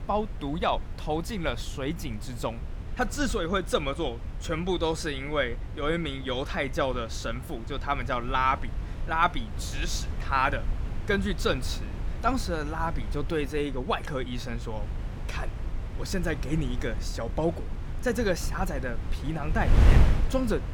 包毒药投进了水井之中。他之所以会这么做，全部都是因为有一名犹太教的神父，就他们叫拉比，拉比指使他的。根据证词，当时的拉比就对这一个外科医生说：“看，我现在给你一个小包裹，在这个狭窄的皮囊袋里面装着